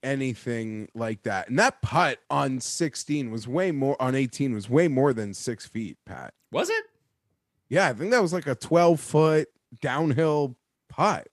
anything like that. And that putt on sixteen was way more on eighteen was way more than six feet. Pat was it yeah i think that was like a 12-foot downhill